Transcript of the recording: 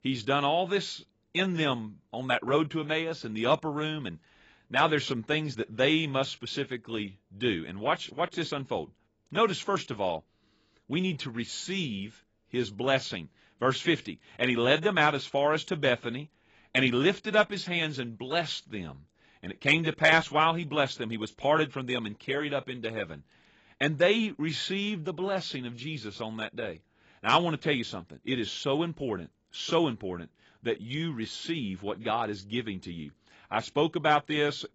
He's done all this in them on that road to Emmaus in the upper room and now, there's some things that they must specifically do. And watch, watch this unfold. Notice, first of all, we need to receive His blessing. Verse 50. And He led them out as far as to Bethany, and He lifted up His hands and blessed them. And it came to pass while He blessed them, He was parted from them and carried up into heaven. And they received the blessing of Jesus on that day. Now, I want to tell you something. It is so important, so important that you receive what God is giving to you. I spoke about this,